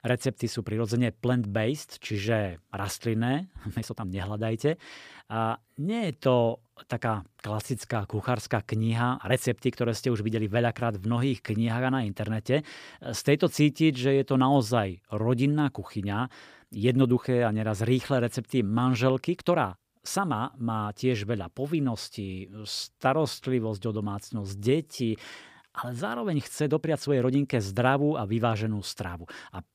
Recepty sú prirodzene plant-based, čiže rastlinné, meso tam nehľadajte. A nie je to taká klasická kuchárska kniha, recepty, ktoré ste už videli veľakrát v mnohých knihách a na internete. Z tejto cítiť, že je to naozaj rodinná kuchyňa, jednoduché a neraz rýchle recepty manželky, ktorá sama má tiež veľa povinností, starostlivosť o domácnosť, deti, ale zároveň chce dopriať svojej rodinke zdravú a vyváženú stravu. A